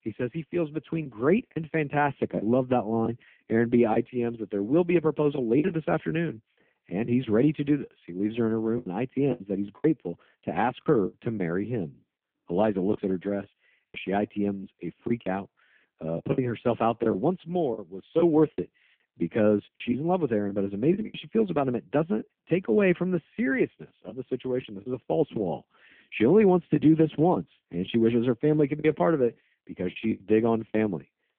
he says he feels between great and fantastic i love that line aaron b itms that there will be a proposal later this afternoon and he's ready to do this he leaves her in her room and itms that he's grateful to ask her to marry him eliza looks at her dress as she ITMs a freak out, uh, putting herself out there once more was so worth it because she's in love with Aaron. But as amazing as she feels about him, it doesn't take away from the seriousness of the situation. This is a false wall. She only wants to do this once and she wishes her family could be a part of it because she's big on family.